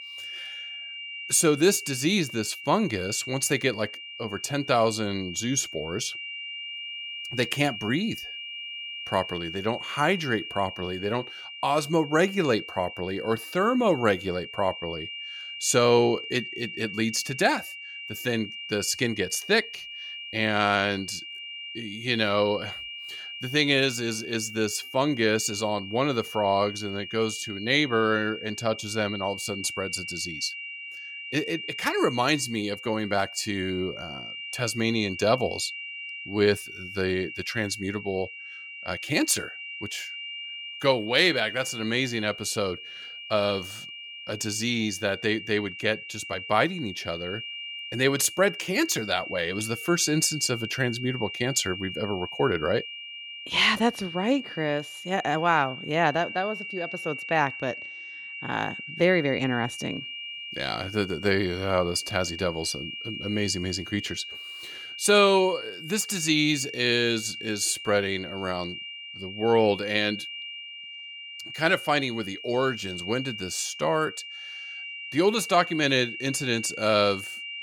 So this disease, this fungus, once they get like over ten thousand zoospores, they can't breathe. Properly, they don't hydrate properly. They don't osmoregulate properly or thermoregulate properly. So it, it it leads to death. The thin the skin gets thick, and you know, the thing is is is this fungus is on one of the frogs and it goes to a neighbor and touches them and all of a sudden spreads a disease. It, it, it kind of reminds me of going back to uh, Tasmanian devils with the the transmutable. Uh, cancer which go way back that's an amazing episode of a disease that they they would get just by biting each other and they would spread cancer that way it was the first instance of a transmutable cancer we've ever recorded right yeah that's right chris yeah wow yeah that that was a few episodes back but uh very very interesting yeah they have the, oh, those tazzy devils amazing amazing creatures so this disease is is spreading around the world and kind of finding where the origins, when did this start? The oldest documented incidence of